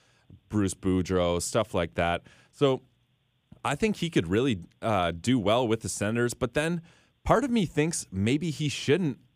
Bruce Boudreaux, stuff like that. So I think he could really uh, do well with the Senators, but then part of me thinks maybe he shouldn't